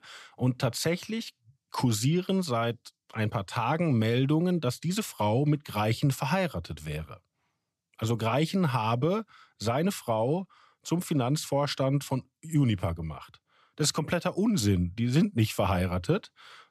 Und tatsächlich kursieren seit... Ein paar Tagen Meldungen, dass diese Frau mit Greichen verheiratet wäre. Also, Greichen habe seine Frau zum Finanzvorstand von Juniper gemacht. Das ist kompletter Unsinn. Die sind nicht verheiratet.